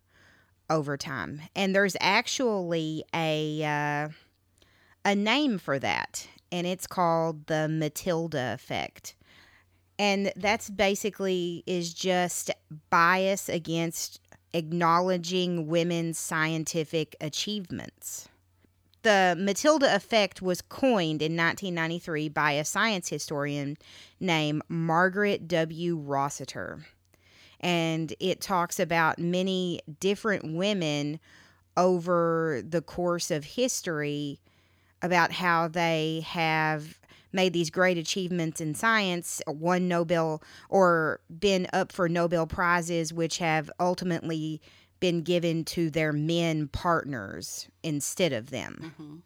over time. And there's actually a, uh, a name for that, and it's called the Matilda effect and that's basically is just bias against acknowledging women's scientific achievements the matilda effect was coined in 1993 by a science historian named margaret w rossiter and it talks about many different women over the course of history about how they have Made these great achievements in science, won Nobel or been up for Nobel prizes, which have ultimately been given to their men partners instead of them.